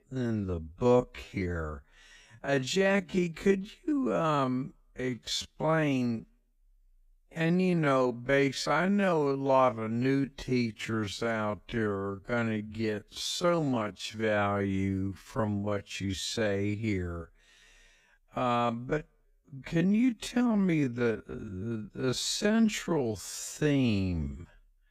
in the book here uh, jackie could you um explain and you know based i know a lot of new teachers out there are going to get so much value from what you say here uh, but can you tell me the, the the central theme